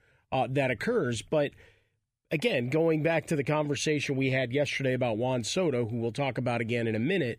uh, that occurs. But again, going back to the conversation we had yesterday about Juan Soto, who we'll talk about again in a